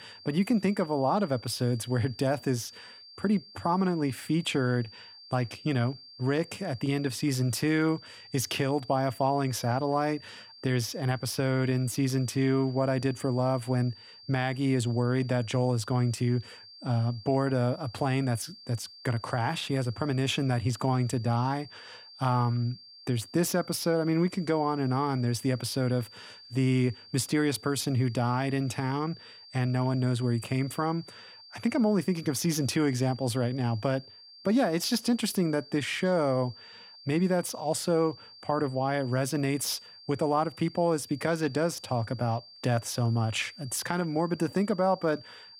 but you can think of a lot of episodes where death is pretty prominently featured like you know Rick at the end of season two is killed by a falling satellite there's an episode in season two what I did for love when Maggie is worried that Joel is going to... Uh, board a, a plane that's that's gonna crash. He has a premonition that he's going to die. Um, there's this episode I mean we could go on and on. There's the episode of the mysterious person who died in town and no one knows where he came from. I think I'm only thinking of season two examples right now but but yeah it's just interesting that this show maybe that's also part of why it resonates with a lot of people is because it does talk about death so much. It's kind of morbid to think about, but